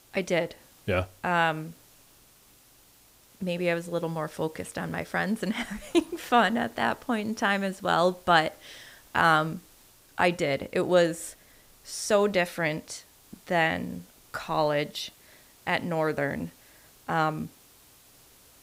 I did. Yeah. Um. Maybe I was a little more focused on my friends and having fun at that point in time as well. But, um, I did. It was so different than college at Northern, um,